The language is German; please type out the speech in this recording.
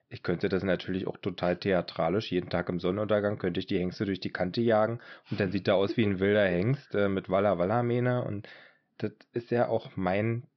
ich könnte das natürlich auch total theatralisch jeden Tag im Sonnenuntergang könnte ich die Hengste durch die Kante jagen und dann sieht da aus wie ein wilder Hengst mit Walla Walla Mähne und das ist ja auch mein